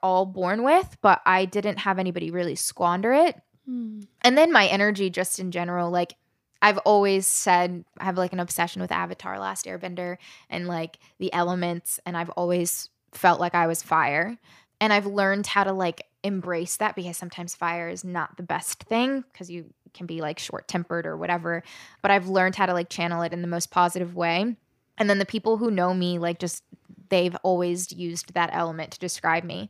all born with, but I didn't have anybody really squander it. And then my energy, just in general, like I've always said, I have like an obsession with Avatar Last Airbender and like the elements. And I've always felt like I was fire. And I've learned how to like embrace that because sometimes fire is not the best thing because you can be like short tempered or whatever. But I've learned how to like channel it in the most positive way. And then the people who know me, like just they've always used that element to describe me.